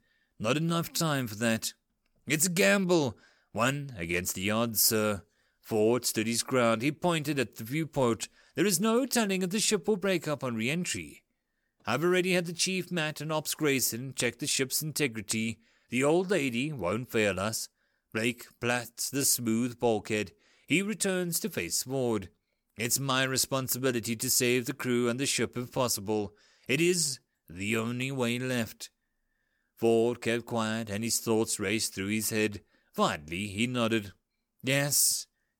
Not enough time for that. It's a gamble. One against the odds, sir. Ford stood his ground. He pointed at the viewport. There is no telling if the ship will break up on re entry. I've already had the Chief Matt and Ops Grayson check the ship's integrity. The old lady won't fail us. Blake plats the smooth bulkhead. He returns to face Ford. It's my responsibility to save the crew and the ship if possible. It is the only way left. Ford kept quiet and his thoughts raced through his head. Finally, he nodded. Yes.